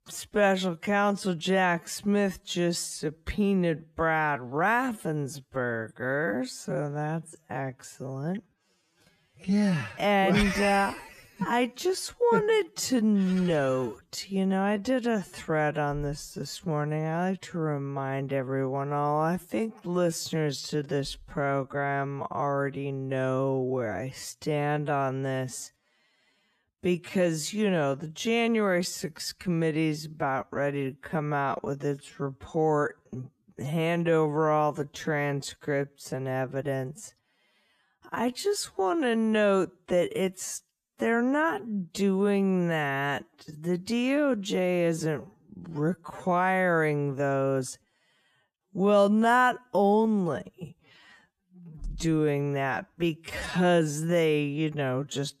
special counsel Jack Smith just subpoenaed Brad Raffensburger, So that's excellent. Yeah. and uh, I just wanted to note you know, I did a thread on this this morning. I like to remind everyone, all I think listeners to this program already know where I stand on this. Because you know the January 6th committee is about ready to come out with its report and hand over all the transcripts and evidence, I just want to note that it's they're not doing that. The DOJ isn't requiring those. Well, not only doing that because they you know